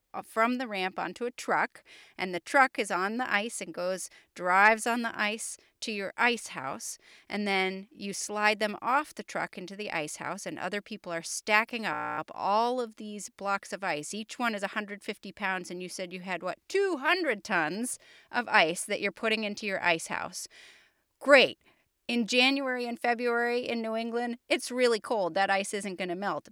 from the ramp onto a truck and the truck is on the ice and goes, drives on the ice to your ice house. And then you slide them off the truck into the ice house and other people are stacking up all of these blocks of ice. Each one is 150 pounds. And you said you had what? 200 tons of ice that you're putting into your ice house great in january and february in new england it's really cold that ice isn't going to melt